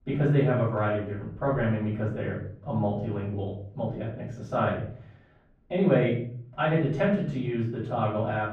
because they have a variety of different programming because they're a multilingual, multi ethnic society. Anyway, I had attempted to use the Toggle app